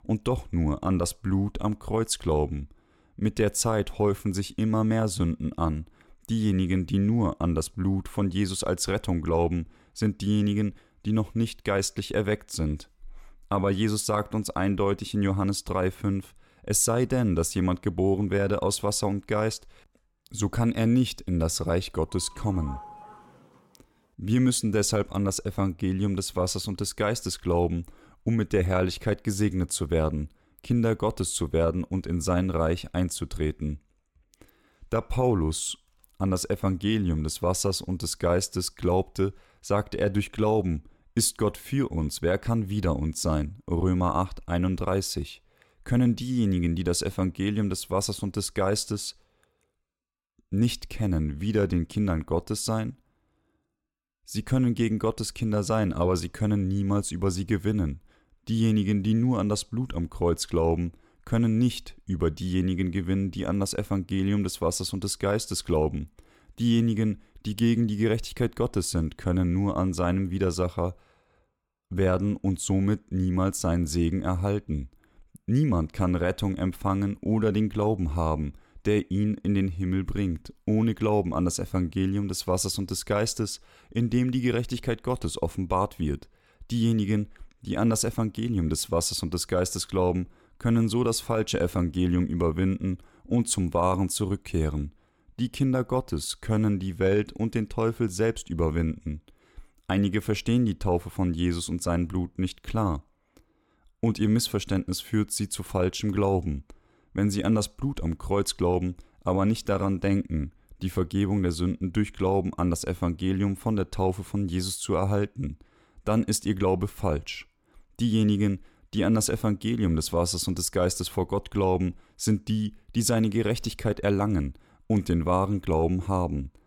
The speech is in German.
und doch nur an das Blut am Kreuz glauben? Mit der Zeit häufen sich immer mehr Sünden an. Diejenigen, die nur an das Blut von Jesus als Rettung glauben, sind diejenigen, die noch nicht geistlich erweckt sind. Aber Jesus sagt uns eindeutig in Johannes 3,5, es sei denn, dass jemand geboren werde aus Wasser und Geist, so kann er nicht in das Reich Gottes kommen. Wir müssen deshalb an das Evangelium des Wassers und des Geistes glauben, um mit der Herrlichkeit gesegnet zu werden, Kinder Gottes zu werden und in sein Reich einzutreten. Da Paulus an das Evangelium des Wassers und des Geistes glaubte, sagte er durch Glauben, Ist Gott für uns, wer kann wider uns sein? Römer 8.31. können diejenigen, die das Evangelium des Wassers und des Geistes nicht kennen, wieder den Kindern Gottes sein? Sie können gegen Gottes Kinder sein, aber sie können niemals über sie gewinnen. Diejenigen, die nur an das Blut am Kreuz glauben, können nicht über diejenigen gewinnen, die an das Evangelium des Wassers und des Geistes glauben. Diejenigen, die gegen die Gerechtigkeit Gottes sind, können nur an seinem Widersacher werden und somit niemals seinen Segen erhalten. Niemand kann Rettung empfangen oder den Glauben haben, der ihn in den Himmel bringt ohne Glauben an das Evangelium des Wassers und des Geistes in dem die Gerechtigkeit Gottes offenbart wird diejenigen die an das Evangelium des Wassers und des Geistes glauben können so das falsche Evangelium überwinden und zum wahren zurückkehren die kinder gottes können die welt und den teufel selbst überwinden einige verstehen die taufe von jesus und sein blut nicht klar und ihr missverständnis führt sie zu falschem glauben wenn sie an das Blut am Kreuz glauben, aber nicht daran denken, die Vergebung der Sünden durch Glauben an das Evangelium von der Taufe von Jesus zu erhalten, dann ist ihr Glaube falsch. Diejenigen, die an das Evangelium des Wassers und des Geistes vor Gott glauben, sind die, die seine Gerechtigkeit erlangen und den wahren Glauben haben.